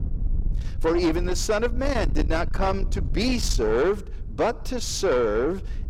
For even the son of man did not come to be served but to serve